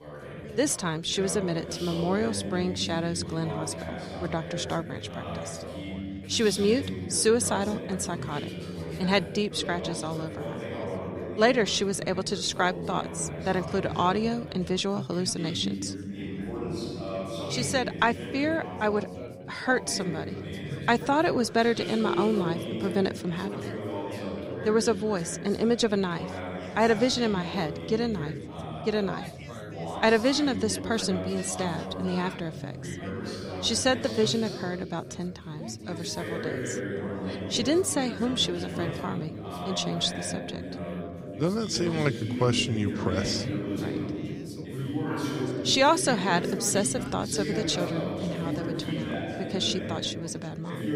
This time, she was admitted to Memorial Spring Shadows Glen Hospital, where Dr. Starbranch practiced. She was mute, suicidal, and psychotic, and had deep scratches all over her. Later, she was able to describe thoughts that included audio and visual hallucinations. She said, I fear I would hurt somebody. I thought it was better to end my own life and prevent it from happening. There was a voice, an image of a knife. I had a vision in my head. Get a knife. Get a knife. I had a vision of this person being stabbed and the after effects. She said the vision occurred about 10 times over several days. She didn't say whom she was afraid of harming and changed the subject. Doesn't that seem okay. like a question you press? Right. She also had obsessive thoughts over the children and how they would turn out because she thought she was a bad mom.